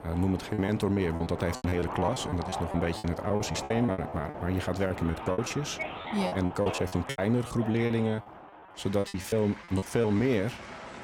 uh, noem het geen mentor meer, want dat heeft een hele klas. En dat is nog een beetje in het oude systeem. Maar, maar, maar je gaat werken met coaches. Yeah. En de coach heeft een kleinere groep leerlingen. Zodat hij veel, nog veel meer